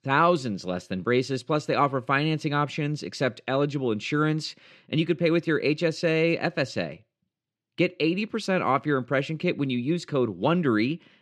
thousands less than braces, plus, they offer financing options, accept eligible insurance, and you could pay with your HSA, FSA. Get 80% off your impression kit when you use code Wondery